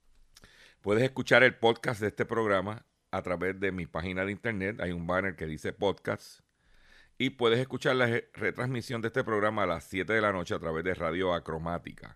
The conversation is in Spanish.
Puedes escuchar el podcast de este programa a través de mi página de internet. Hay un banner que dice podcast. Y puedes escuchar la re- retransmisión de este programa a las 7 de la noche a través de Radio Acromática.